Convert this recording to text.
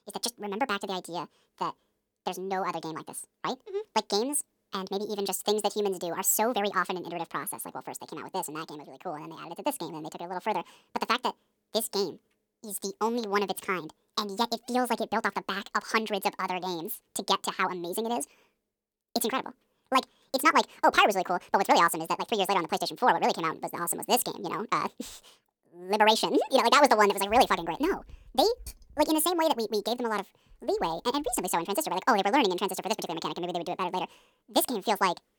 is that just remember back to the idea that there's no other game like this, right? Mm-hmm. Like games. And maybe even just things that humans do are so very often an iterative process. Like, well, first they came out with this, and that game was really cool, and then they added it to this game, and then they took it a little further. But the fact that this game is the only one of its kind, and yet it feels like it built off the back of hundreds of other games to get to how amazing it is, it's incredible. Like, it's not like oh pyro was really cool but what's really awesome is that like three years later on the playstation 4 what really came out was the awesome was this game you know uh, liberation you know like that was the one that was like really fucking great no they like in the same way that we we gave them a lot of leeway and and reasonably so in transistor right like oh they were learning in transistor for this particular mechanic and maybe they would do it better later this game feels like